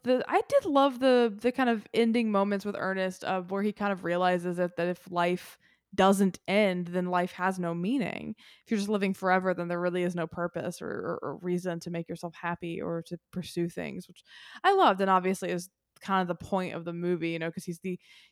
the. I did love the the kind of ending moments with Ernest of where he kind of realizes it that, that if life doesn't end, then life has no meaning. If you're just living forever, then there really is no purpose or, or, or reason to make yourself happy or to pursue things, which I loved, and obviously is. Kind of the point of the movie, you know, because he's the